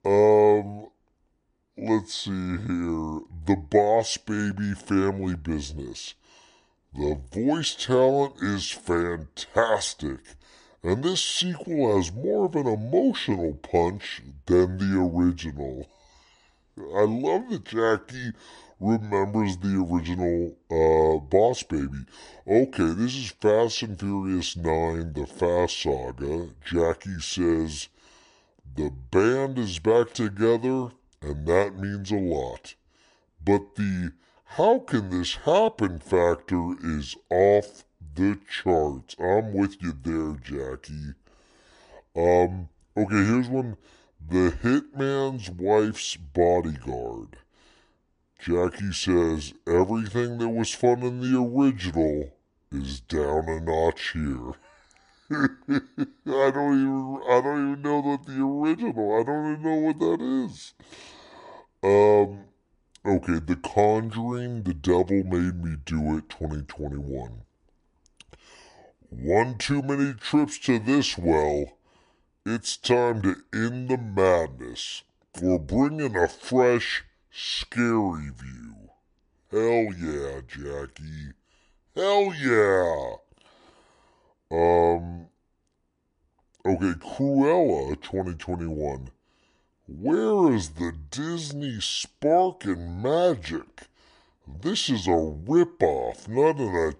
um, let's see here. The Boss Baby Family Business. The voice talent is fantastic, and this sequel has more of an emotional punch than the original. I love that Jackie remembers the original uh, Boss Baby. Okay, this is Fast and Furious Nine The Fast Saga. Jackie says the band is back together and that means a lot but the how can this happen factor is off the charts i'm with you there jackie um okay here's one the hitman's wife's bodyguard jackie says everything that was fun in the original is down a notch here i don't even i don't even know that the original i don't even know what that is um okay the conjuring the devil made me do it 2021 one too many trips to this well it's time to end the madness for bringing a fresh scary view. Hell yeah, Jackie. Hell yeah. Um Okay, Cruella 2021. Where is the Disney spark and magic? This is a ripoff, not an